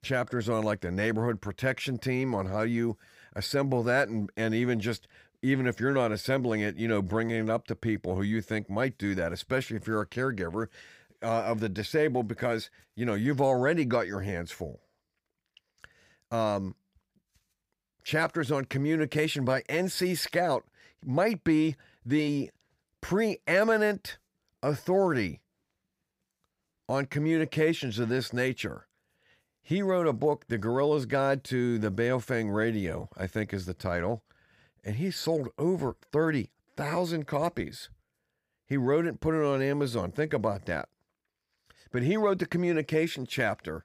chapters on like the neighborhood protection team on how you assemble that. And, and even just, even if you're not assembling it, you know, bringing it up to people who you think might do that, especially if you're a caregiver uh, of the disabled, because, you know, you've already got your hands full. Um, chapters on communication by NC Scout might be the preeminent. Authority on communications of this nature. He wrote a book, The Gorilla's Guide to the Baofeng Radio, I think is the title, and he sold over 30,000 copies. He wrote it and put it on Amazon. Think about that. But he wrote the communication chapter